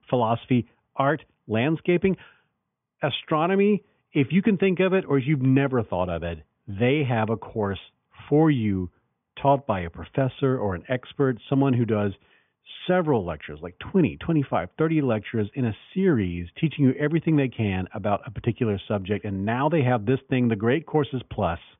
philosophy, art, landscaping, astronomy. If you can think of it or if you've never thought of it, they have a course for you taught by a professor or an expert, someone who does. Several lectures, like 20, 25, 30 lectures in a series, teaching you everything they can about a particular subject. And now they have this thing, the Great Courses Plus,